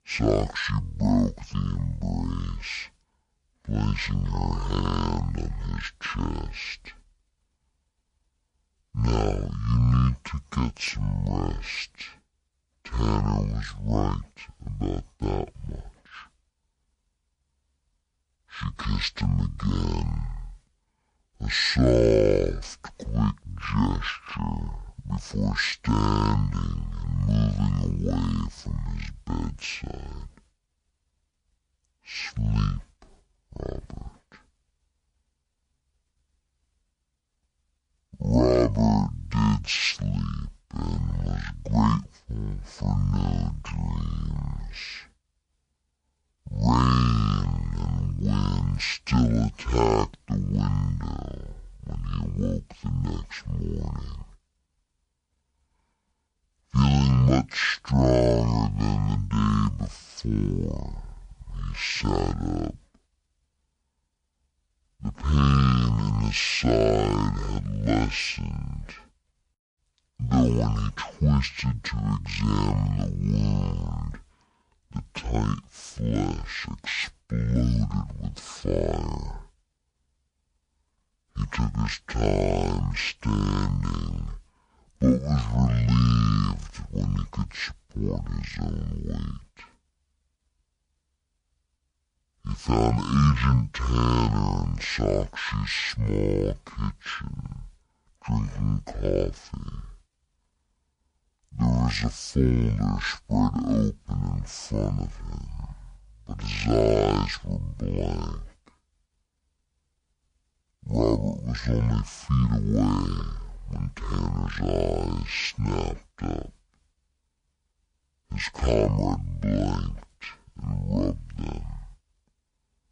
Soxie broke the embrace, placing her hand on his chest. Now you need to get some rest. Tanner was right about that much. She kissed him again, a soft, quick gesture before standing and moving away from his bedside. Sleep, Robert. Robert did sleep and was grateful for no dreams. Rain and wind still attacked the window when he awoke the next morning. Feeling much stronger than the day before, he sat up. The pain in his side had lessened, though when he twisted to examine the wound, the tight flesh exploded with fire. He took his time standing, but was relieved when he could support his own weight. He found Agent Tanner in Soxie's small kitchen, drinking coffee. There was a folder spread open in front of him, but his eyes were blank. Robert was only feet away when Tanner's eyes snapped up. His comrade blinked and rubbed them.